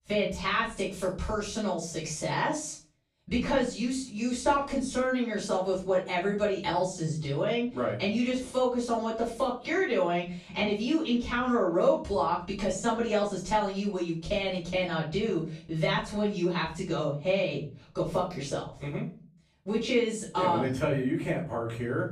Fantastic for personal success because you you stop concerning yourself with what everybody else is doing, right. and you just focus on what the fuck you're doing. And if you encounter a roadblock because somebody else is telling you what you can and cannot do, that's when you have to go, hey, go fuck yourself. Mm-hmm. Which is yeah, um, when they tell you you can't park here,